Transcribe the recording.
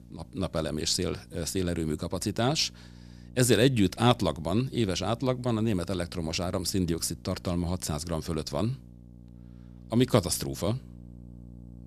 napelem és szél, szélerőmű kapacitás, ezzel együtt átlagban, éves átlagban a német elektromos áram szindioxid tartalma 600 g fölött van, ami katasztrófa.